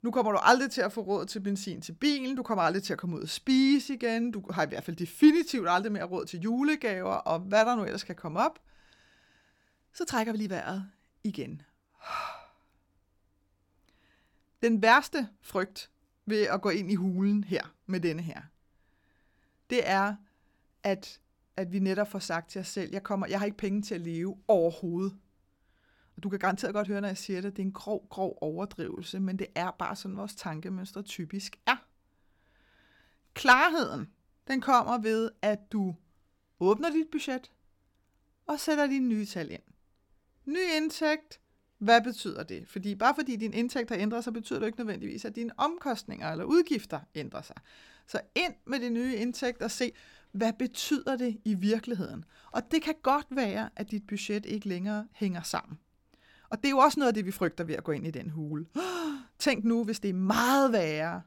nu kommer du aldrig til at få råd til benzin til bilen, du kommer aldrig til at komme ud og spise igen, du har i hvert fald definitivt aldrig mere råd til julegaver, og hvad der nu ellers skal komme op, så trækker vi lige vejret igen. Den værste frygt ved at gå ind i hulen her med denne her, det er, at, at vi netop får sagt til os selv, jeg, kommer, jeg har ikke penge til at leve overhovedet og du kan garanteret godt høre, når jeg siger det, at det er en grov, grov overdrivelse, men det er bare sådan, vores tankemønster typisk er. Klarheden, den kommer ved, at du åbner dit budget og sætter dine nye tal ind. Ny indtægt, hvad betyder det? Fordi bare fordi din indtægt har ændret sig, betyder det ikke nødvendigvis, at dine omkostninger eller udgifter ændrer sig. Så ind med det nye indtægt og se, hvad betyder det i virkeligheden? Og det kan godt være, at dit budget ikke længere hænger sammen. Og det er jo også noget af det, vi frygter ved at gå ind i den hule. Tænk nu, hvis det er meget værre,